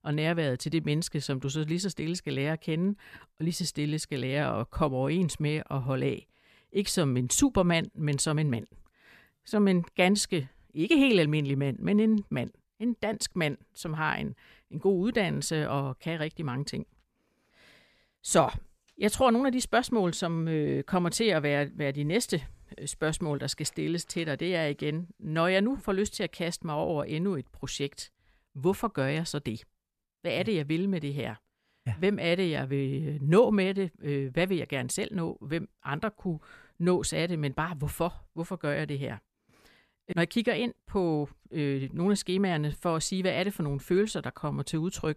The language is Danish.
og nærværet til det menneske, som du så lige så stille skal lære at kende, og lige så stille skal lære at komme overens med og holde af. Ikke som en supermand, men som en mand. Som en ganske, ikke helt almindelig mand, men en mand. En dansk mand, som har en, en god uddannelse og kan rigtig mange ting. Så, jeg tror at nogle af de spørgsmål, som kommer til at være, være de næste spørgsmål, der skal stilles til dig, det er igen, når jeg nu får lyst til at kaste mig over endnu et projekt, hvorfor gør jeg så det? Hvad er det, jeg vil med det her? Ja. Hvem er det, jeg vil nå med det? Hvad vil jeg gerne selv nå? Hvem andre kunne nås af det? Men bare hvorfor? Hvorfor gør jeg det her? Når jeg kigger ind på nogle af skemaerne for at sige, hvad er det for nogle følelser, der kommer til